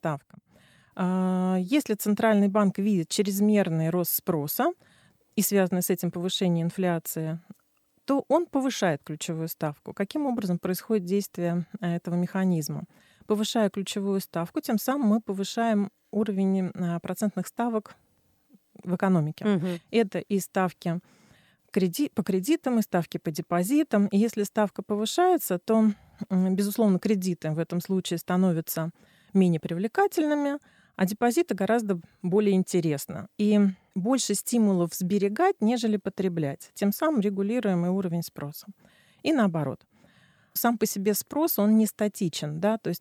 Если Центральный банк видит чрезмерный рост спроса, и связанное с этим повышение инфляции, то он повышает ключевую ставку. Каким образом происходит действие этого механизма? Повышая ключевую ставку, тем самым мы повышаем уровень процентных ставок в экономике. Угу. Это и ставки по кредитам, и ставки по депозитам. И если ставка повышается, то, безусловно, кредиты в этом случае становятся менее привлекательными. А депозиты гораздо более интересно и больше стимулов сберегать, нежели потреблять, тем самым регулируемый уровень спроса. И наоборот, сам по себе спрос он не статичен, да, то